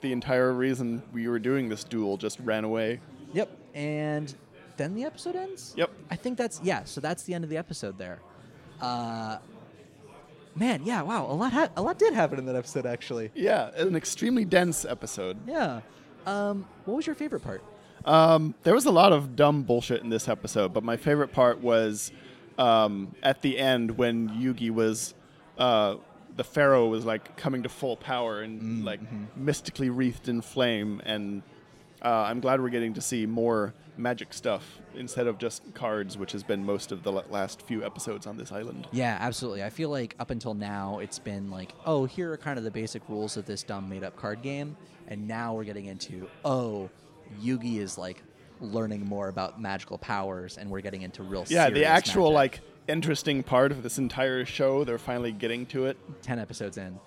the entire reason we were doing this duel just ran away. Yep, and then the episode ends. Yep, I think that's yeah. So that's the end of the episode. There, uh, man. Yeah, wow. A lot. Ha- a lot did happen in that episode, actually. Yeah, an extremely dense episode. Yeah. Um, what was your favorite part? Um, there was a lot of dumb bullshit in this episode, but my favorite part was, um, at the end when Yugi was, uh. The Pharaoh was like coming to full power and mm-hmm. like mystically wreathed in flame. And uh, I'm glad we're getting to see more magic stuff instead of just cards, which has been most of the last few episodes on this island. Yeah, absolutely. I feel like up until now, it's been like, oh, here are kind of the basic rules of this dumb, made up card game. And now we're getting into, oh, Yugi is like learning more about magical powers and we're getting into real stuff. Yeah, the actual magic. like interesting part of this entire show they're finally getting to it 10 episodes in